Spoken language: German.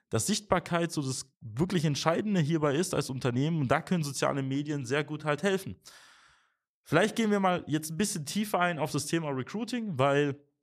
dass Sichtbarkeit so das wirklich Entscheidende hierbei ist als Unternehmen. Und da können soziale Medien sehr gut halt helfen. Vielleicht gehen wir mal jetzt ein bisschen tiefer ein auf das Thema Recruiting, weil